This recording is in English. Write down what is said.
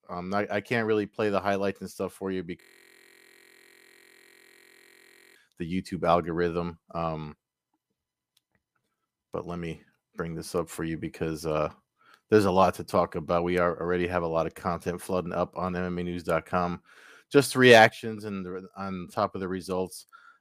um, I, I can't really play the highlights and stuff for you because the YouTube algorithm. Um, but let me bring this up for you because uh, there's a lot to talk about. We are, already have a lot of content flooding up on MMAnews.com. Just reactions and on top of the results.